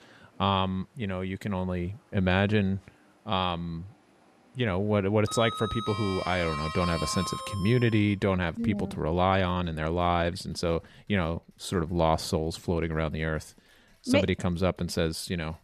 um you know you can only imagine um you know what what it's like for people who I don't know don't have a sense of community don't have yeah. people to rely on in their lives and so you know sort of lost souls floating around the earth somebody yeah. comes up and says you know